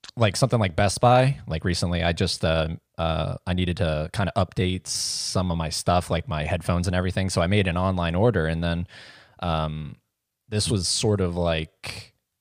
like something like best buy like recently i just uh, uh i needed to kind of update some of my stuff like my headphones and everything so i made an online order and then um this was sort of like